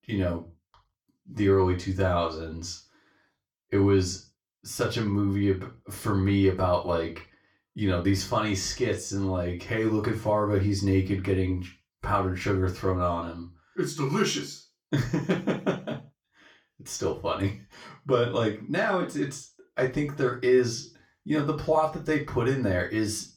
you know, the early 2000s, it was such a movie ab- for me about like, you know, these funny skits and like, hey, look at Farva, he's naked getting powdered sugar thrown on him. It's delicious. it's still funny. But like now it's it's I think there is, you know, the plot that they put in there is